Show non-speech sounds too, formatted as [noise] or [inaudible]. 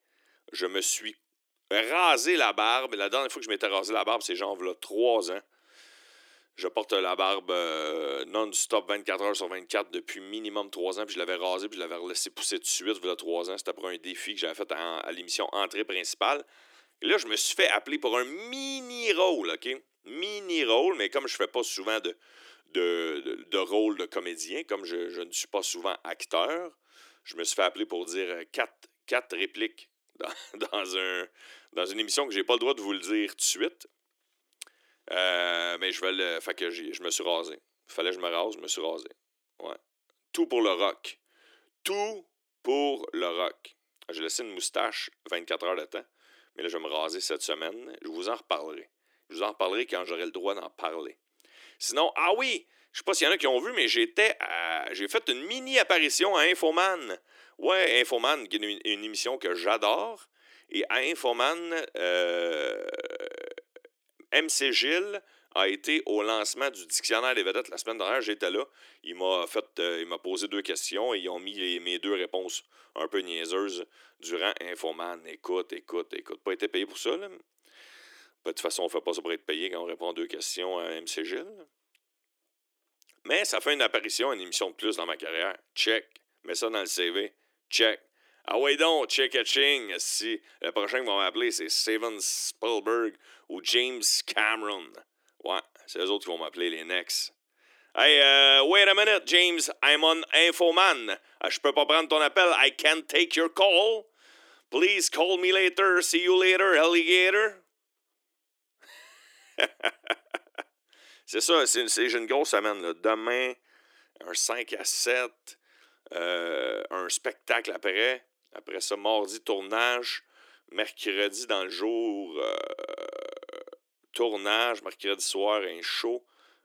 Je me suis rasé la barbe. La dernière fois que je m'étais rasé la barbe, c'est genre voilà, trois ans. Je porte la barbe non-stop 24 heures sur 24 depuis minimum trois ans, puis je l'avais rasé, puis je l'avais laissé pousser de suite. Voilà trois ans, c'était pour un défi que j'avais fait à, à l'émission Entrée principale. Et là, je me suis fait appeler pour un mini-rôle, OK? Mini-rôle, mais comme je ne fais pas souvent de, de, de, de rôle de comédien, comme je, je ne suis pas souvent acteur, je me suis fait appeler pour dire quatre 4, 4 répliques dans, dans, un, dans une émission que je n'ai pas le droit de vous le dire de suite. Euh, mais je vais le... Fait que j'y... je me suis rasé. Fallait que je me rase, je me suis rasé. Ouais. Tout pour le rock. Tout pour le rock. J'ai laissé une moustache 24 heures de temps. Mais là, je vais me raser cette semaine. Je vous en reparlerai. Je vous en reparlerai quand j'aurai le droit d'en parler. Sinon, ah oui! Je sais pas s'il y en a qui ont vu, mais j'étais à... j'ai fait une mini-apparition à Infoman. Ouais, Infoman, une émission que j'adore. Et à Infoman... Euh... MC Gilles a été au lancement du dictionnaire des vedettes la semaine dernière. J'étais là. Il m'a fait. Euh, il m'a posé deux questions et ils ont mis les, mes deux réponses un peu niaiseuses durant Infoman. Écoute, écoute, écoute. Pas été payé pour ça. Là. De toute façon, on ne fait pas ça pour être payé quand on répond à deux questions à MC Gilles. Mais ça fait une apparition, une émission de plus dans ma carrière. Check. Mets ça dans le CV. Check. Ah oui, donc, check-a-ching, si le prochain qu'ils vont m'appeler, c'est Steven Spielberg ou James Cameron. Ouais, c'est eux autres qui vont m'appeler, les next. Hey, uh, wait a minute, James, I'm on infoman. Ah, Je peux pas prendre ton appel. I can't take your call. Please call me later. See you later, alligator. [laughs] c'est ça, c'est, c'est j'ai une grosse semaine. Là. Demain, un 5 à 7. Euh, un spectacle après. Après ça, mardi, tournage, mercredi dans le jour, euh, tournage, mercredi soir, un show. Euh,